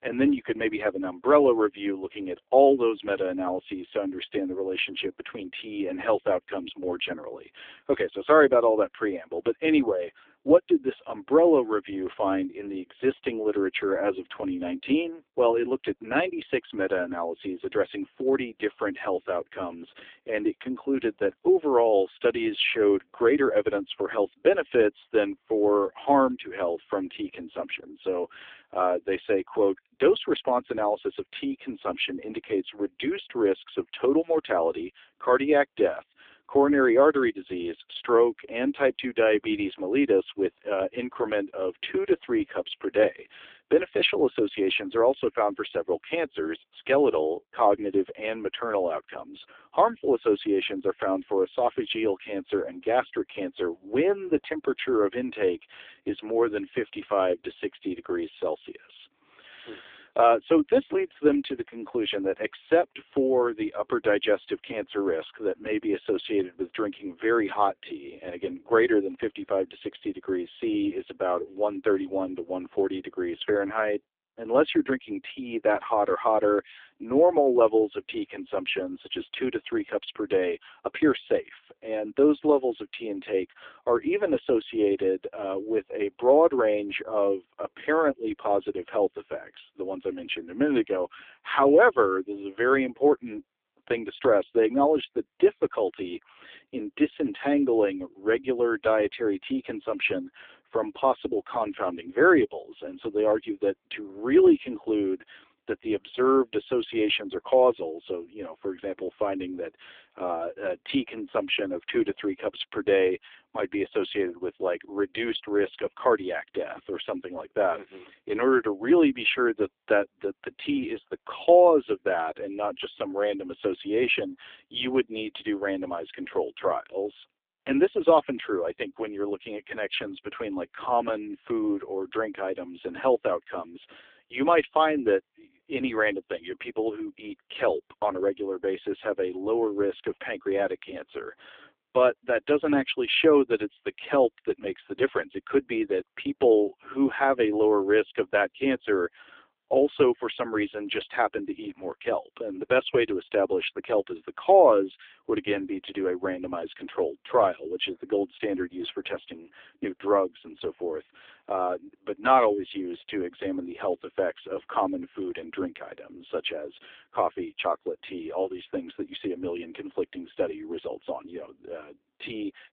And then you could maybe have an umbrella review looking at all those meta analyses to understand the relationship between tea and health outcomes more generally. Okay, so sorry about all that preamble, but anyway what did this umbrella review find in the existing literature as of 2019 well it looked at 96 meta-analyses addressing 40 different health outcomes and it concluded that overall studies showed greater evidence for health benefits than for harm to health from tea consumption so uh, they say quote dose response analysis of tea consumption indicates reduced risks of total mortality cardiac death coronary artery disease, stroke and type 2 diabetes mellitus with uh, increment of 2 to 3 cups per day. Beneficial associations are also found for several cancers, skeletal, cognitive and maternal outcomes. Harmful associations are found for esophageal cancer and gastric cancer when the temperature of intake is more than 55 to 60 degrees Celsius. Hmm. Uh, so, this leads them to the conclusion that except for the upper digestive cancer risk that may be associated with drinking very hot tea, and again, greater than 55 to 60 degrees C is about 131 to 140 degrees Fahrenheit. Unless you're drinking tea that hot or hotter, normal levels of tea consumption, such as two to three cups per day, appear safe. And those levels of tea intake are even associated uh, with a broad range of apparently positive health effects, the ones I mentioned a minute ago. However, this is a very important thing to stress they acknowledge the difficulty in disentangling regular dietary tea consumption from possible confounding variables and so they argue that to really conclude that the observed associations are causal. So, you know, for example, finding that uh, a tea consumption of two to three cups per day might be associated with like reduced risk of cardiac death or something like that. Mm-hmm. In order to really be sure that that that the tea is the cause of that and not just some random association, you would need to do randomized controlled trials. And this is often true. I think when you're looking at connections between like common food or drink items and health outcomes, you might find that. Any random thing. You know, people who eat kelp on a regular basis have a lower risk of pancreatic cancer. But that doesn't actually show that it's the kelp that makes the difference. It could be that people who have a lower risk of that cancer also for some reason just happened to eat more kelp and the best way to establish the kelp as the cause would again be to do a randomized controlled trial which is the gold standard used for testing new drugs and so forth uh, but not always used to examine the health effects of common food and drink items such as coffee chocolate tea all these things that you see a million conflicting study results on you know uh, tea